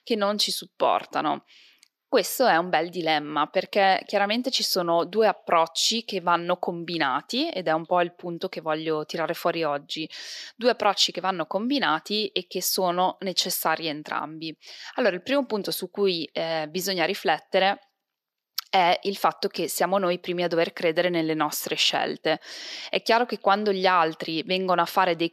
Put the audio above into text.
che non ci supportano? Questo è un bel dilemma perché chiaramente ci sono due approcci che vanno combinati, ed è un po' il punto che voglio tirare fuori oggi. Due approcci che vanno combinati e che sono necessari entrambi. Allora, il primo punto su cui eh, bisogna riflettere è il fatto che siamo noi primi a dover credere nelle nostre scelte. È chiaro che quando gli altri vengono a fare dei